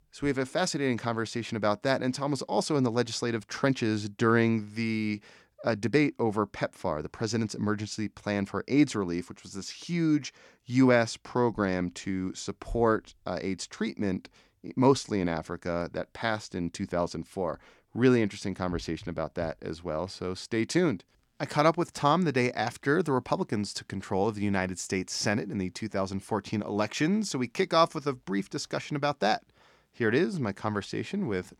So we have a fascinating conversation about that. And Tom was also in the legislative trenches during the a debate over PEPFAR, the president's emergency plan for AIDS relief, which was this huge US program to support uh, AIDS treatment mostly in Africa that passed in 2004. Really interesting conversation about that as well, so stay tuned. I caught up with Tom the day after the Republicans took control of the United States Senate in the 2014 elections, so we kick off with a brief discussion about that. Here it is, my conversation with